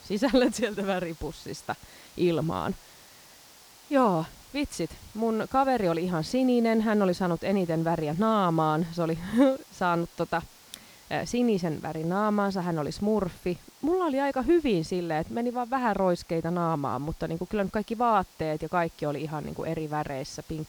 sisällöt sieltä väripussista ilmaan. Joo, vitsit, mun kaveri oli ihan sininen, hän oli saanut eniten väriä naamaan, se oli saanut tota, ä, sinisen väri naamaansa, hän oli smurfi. Mulla oli aika hyvin silleen, että meni vaan vähän roiskeita naamaan, mutta niinku kyllä nyt kaikki vaatteet ja kaikki oli ihan niinku eri väreissä,